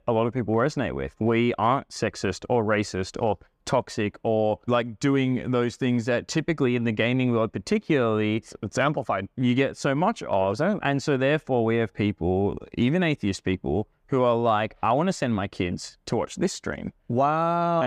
a lot of people resonate with we aren't sexist or racist or toxic or like doing those things that typically in the gaming world particularly it's, it's amplified you get so much of and so therefore we have people even atheist people who are like, I wanna send my kids to watch this stream. Wow,